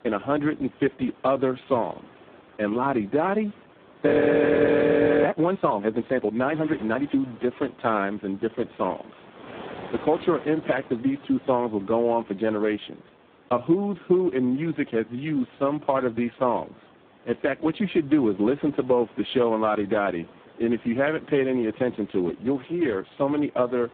in 150 other songs. And, lotty dotty, that one song has been sampled 992 different times in different songs. The cultural impact of these two songs will go on for generations. A who's who in music has used some part of these songs. In fact, what you should do is listen to both the show and Lottie Dottie. And if you haven't paid any attention to it, you'll hear so many other